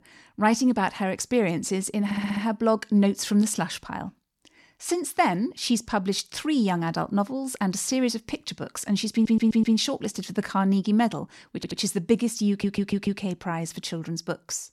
writing about her experiences in her blog Notes from the Slush Pile. Since then, she's published three young adult novels and a series of picture books, and she's been shortlisted for the Carnegie Medal, which is the biggest UK prize for children's books.